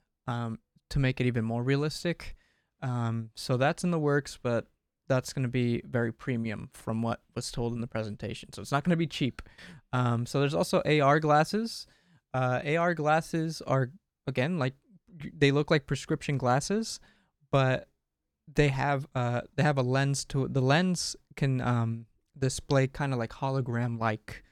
to make it even more realistic. Um, so that's in the works, but that's going to be very premium from what was told in the presentation. So it's not going to be cheap. Um, so there's also AR glasses. Uh, AR glasses are, again, like they look like prescription glasses, but they have uh they have a lens to the lens can um display kind of like hologram like